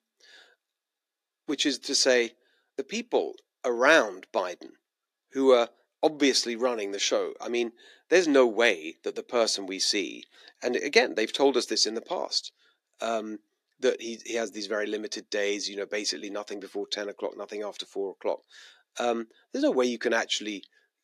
Which is to say, the people around Biden who are obviously running the show, I mean, there's no way that the person we see, and again, they've told us this in the past, um, that he, he has these very limited days, you know, basically nothing before 10 o'clock, nothing after four o'clock. Um, there's no way you can actually,